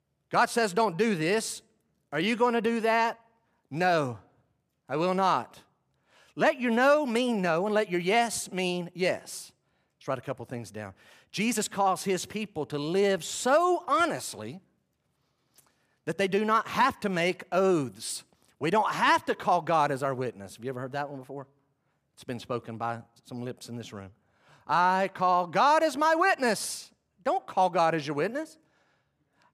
God says don't do this. Are you going to do that? No. I will not. Let your no mean no and let your yes mean yes. Let's write a couple of things down. Jesus calls his people to live so honestly that they do not have to make oaths. We don't have to call God as our witness. Have you ever heard that one before? It's been spoken by some lips in this room. I call God as my witness. Don't call God as your witness.